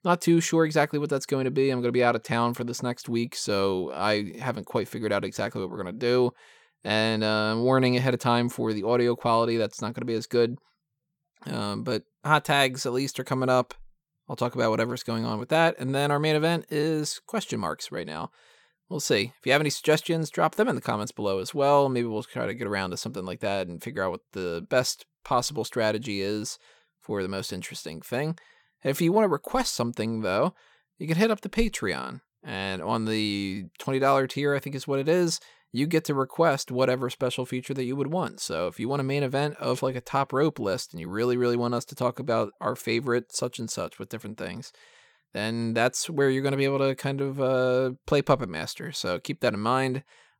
not too sure exactly what that's going to be i'm going to be out of town for this next week so i haven't quite figured out exactly what we're going to do and uh, warning ahead of time for the audio quality that's not going to be as good um, but hot tags at least are coming up i'll talk about whatever's going on with that and then our main event is question marks right now we'll see if you have any suggestions drop them in the comments below as well maybe we'll try to get around to something like that and figure out what the best possible strategy is for the most interesting thing if you want to request something, though, you can hit up the Patreon. And on the $20 tier, I think is what it is, you get to request whatever special feature that you would want. So if you want a main event of like a top rope list and you really, really want us to talk about our favorite such and such with different things, then that's where you're going to be able to kind of uh, play Puppet Master. So keep that in mind.